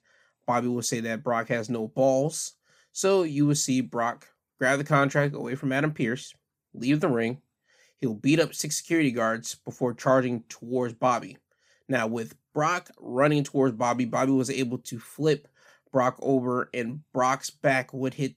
Bobby will say that Brock has no balls. So you will see Brock grab the contract away from Adam Pierce, leave the ring. he'll beat up six security guards before charging towards Bobby. Now, with Brock running towards Bobby, Bobby was able to flip Brock over, and Brock's back would hit